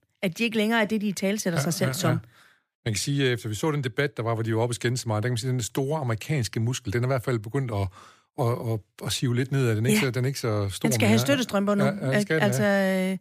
at de ikke længere er det, de talesætter sig ja, selv ja, som. Ja. Man kan sige, at efter vi så den debat, der var, hvor de var oppe i meget, der kan man sige, at den store amerikanske muskel, den er i hvert fald begyndt at sive at, at, at, at, at, at lidt ned af den. Ikke, ja. den, ikke så stor den ja, den skal have støttestrøm nu. nu.